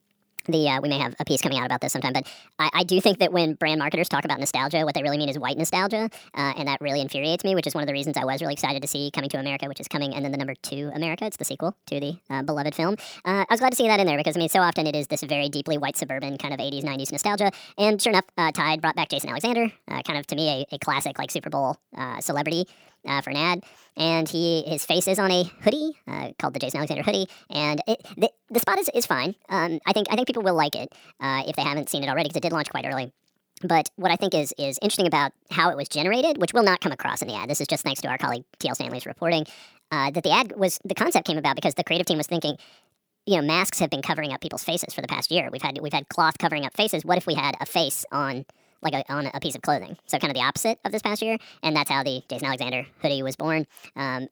the uh, we may have a piece coming out about this sometime, but. I, I do think that when brand marketers talk about nostalgia, what they really mean is white nostalgia. Uh, and that really infuriates me, which is one of the reasons I was really excited to see Coming to America, which is coming. And then the number two, America, it's the sequel to the uh, beloved film. Uh, I was glad to see that in there because, I mean, so often it is this very deeply white suburban kind of 80s, 90s nostalgia. And sure enough, uh, Tide brought back Jason Alexander. Uh, kind of to me a, a classic like Super Bowl uh, celebrity uh, for an ad, and he his face is on a hoodie uh, called the Jason Alexander hoodie, and it, the the spot is is fine. Um, I think I think people will like it uh, if they haven't seen it already because it did launch quite early. But what I think is is interesting about how it was generated, which will not come across in the ad. This is just thanks to our colleague TL Stanley's reporting. Uh, that the ad was the concept came about because the creative team was thinking, you know, masks have been covering up people's faces for the past year. We've had we've had cloth covering up faces. What if we had a face on, like a on a piece of clothing? So kind of the opposite of this past year, and that's how the Jason Alexander hoodie was born, um,